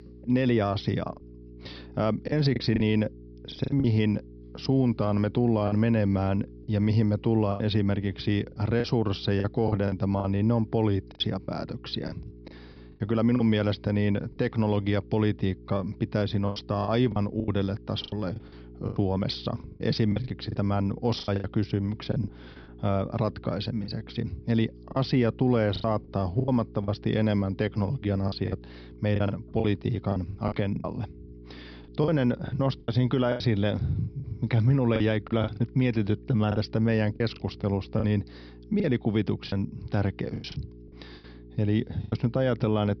Neljä asiaa. Ensiksi niin se, mihin suuntaan me tullaan menemään ja mihin me tullaan esimerkiksi resursseja kohdentamaan, niin ne on poliittisia päätöksiä. Ja kyllä minun mielestäni niin teknologiapolitiikka pitäisi nostaa aivan uudelle tasolle Suomessa esimerkiksi tämän osaajakysymyksen ratkaisemiseksi. Eli asia tulee saattaa huomattavasti enemmän teknologian asiat meidän politiikan agendalle. Toinen nostaisin kyllä esille, mikä minulle jäi kyllä nyt mietityttämään tästä meidän keskustelusta, niin mielikuvituksen tärkeys. Eli jos nyt ajatellaan,